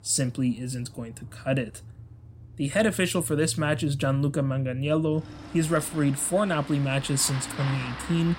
simply isn't going to cut it. The head official for this match is Gianluca Manganiello. He's refereed four Napoli matches since 2018.